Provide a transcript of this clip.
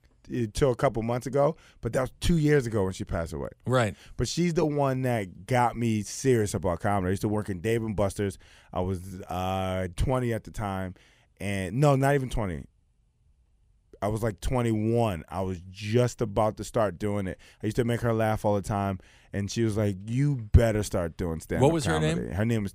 until a couple months ago, but that was two years ago when she passed away. Right. But she's the one that got me serious about comedy. I used to work in Dave and Buster's. I was uh, 20 at the time. And no, not even 20. I was like 21. I was just about to start doing it. I used to make her laugh all the time. And she was like, "You better start doing stand-up comedy." What was comedy. her name? Her name was